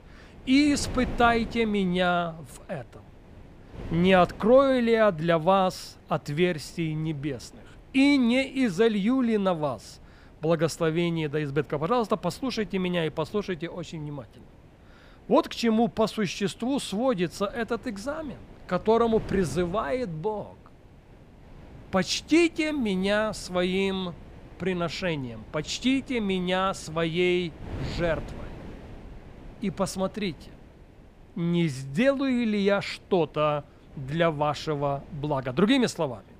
«И испытайте меня в этом. Не открою ли я для вас отверстий небесных? И не изолью ли на вас?» благословение до да избытка. Пожалуйста, послушайте меня и послушайте очень внимательно. Вот к чему по существу сводится этот экзамен, к которому призывает Бог. Почтите меня своим приношением, почтите меня своей жертвой. И посмотрите, не сделаю ли я что-то для вашего блага. Другими словами,